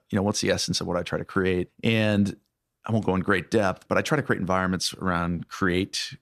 you know what's the essence of what I try to create and i won't go in great depth but i try to create environments around create